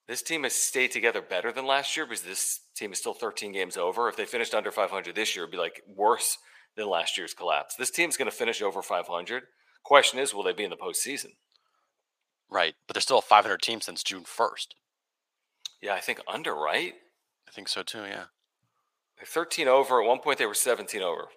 This team has stayed together better than last year, because this team is still 13 games over. If they finished under 500 this year, it'd be like worse than last year's collapse. This team's going to finish over 500. Question is, will they be in the postseason? Right. But they're still 500 teams since June 1st. Yeah. I think under, right? I think so too. Yeah. they 13 over. At one point, they were 17 over.